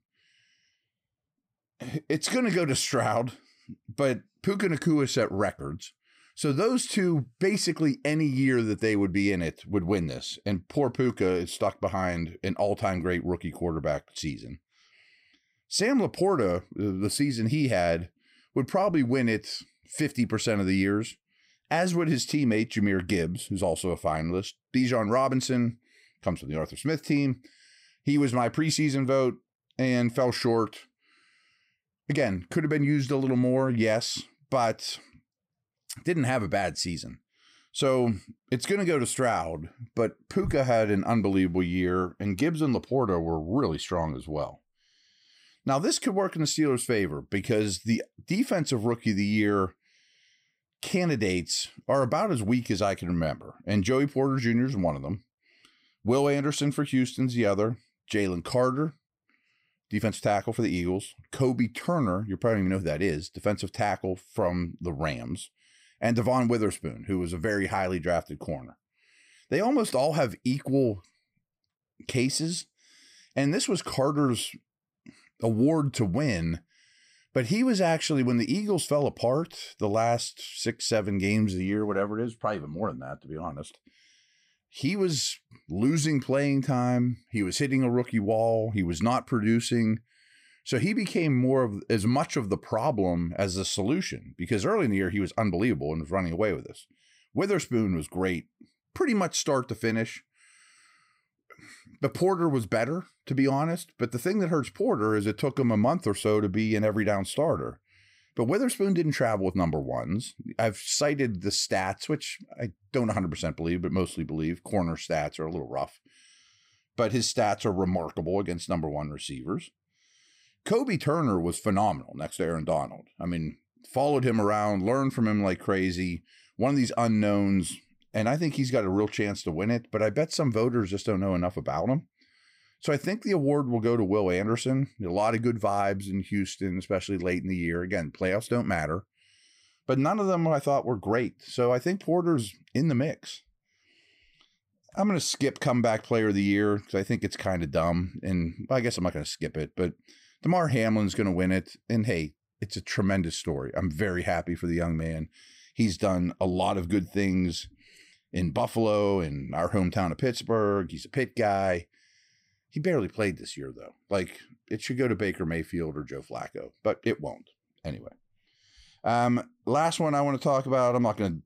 it's going to go to Stroud, but Pukunakua set records. So, those two basically, any year that they would be in it would win this. And poor Puka is stuck behind an all time great rookie quarterback season. Sam Laporta, the season he had, would probably win it 50% of the years, as would his teammate, Jameer Gibbs, who's also a finalist. Bijan Robinson comes from the Arthur Smith team. He was my preseason vote and fell short. Again, could have been used a little more, yes, but didn't have a bad season so it's going to go to stroud but puka had an unbelievable year and gibbs and laporta were really strong as well now this could work in the steelers favor because the defensive rookie of the year candidates are about as weak as i can remember and joey porter jr is one of them will anderson for houston's the other jalen carter defensive tackle for the eagles kobe turner you probably don't even know who that is defensive tackle from the rams and Devon Witherspoon, who was a very highly drafted corner. They almost all have equal cases. And this was Carter's award to win. But he was actually, when the Eagles fell apart the last six, seven games of the year, whatever it is, probably even more than that, to be honest, he was losing playing time. He was hitting a rookie wall. He was not producing. So he became more of as much of the problem as the solution because early in the year he was unbelievable and was running away with this. Witherspoon was great, pretty much start to finish. The Porter was better, to be honest. But the thing that hurts Porter is it took him a month or so to be an every down starter. But Witherspoon didn't travel with number ones. I've cited the stats, which I don't 100% believe, but mostly believe corner stats are a little rough. But his stats are remarkable against number one receivers. Kobe Turner was phenomenal next to Aaron Donald. I mean, followed him around, learned from him like crazy, one of these unknowns. And I think he's got a real chance to win it, but I bet some voters just don't know enough about him. So I think the award will go to Will Anderson. A lot of good vibes in Houston, especially late in the year. Again, playoffs don't matter, but none of them I thought were great. So I think Porter's in the mix i'm going to skip comeback player of the year because i think it's kind of dumb and i guess i'm not going to skip it but damar hamlin's going to win it and hey it's a tremendous story i'm very happy for the young man he's done a lot of good things in buffalo in our hometown of pittsburgh he's a pit guy he barely played this year though like it should go to baker mayfield or joe flacco but it won't anyway um, last one I want to talk about, I'm not going